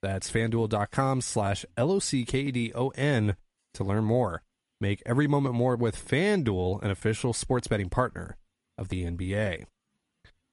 fanduel.com slash l-o-c-k-d-o-n to learn more make every moment more with fanduel an official sports betting partner of the nba